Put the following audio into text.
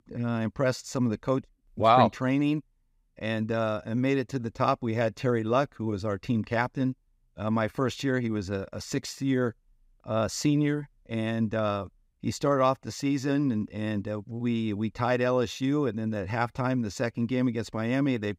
I uh, impressed some of the coach wow. training and, uh, and made it to the top. We had Terry Luck, who was our team captain. Uh, my first year, he was a, a sixth year, uh, senior and, uh, he started off the season and, and uh, we, we tied LSU. And then that halftime, the second game against Miami, they,